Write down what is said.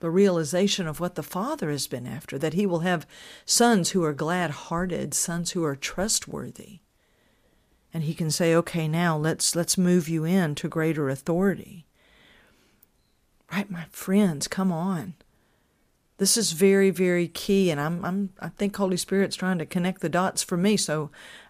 realization of what the father has been after—that he will have sons who are glad-hearted, sons who are trustworthy—and he can say, "Okay, now let's let's move you in to greater authority." Right, my friends, come on. This is very, very key, and I'm—I I'm, think Holy Spirit's trying to connect the dots for me. So,